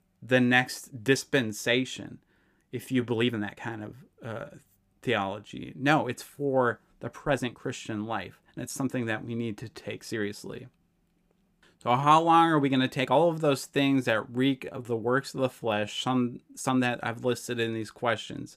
the next dispensation, if you believe in that kind of uh, theology. No, it's for the present Christian life, and it's something that we need to take seriously. So how long are we gonna take all of those things that reek of the works of the flesh? Some some that I've listed in these questions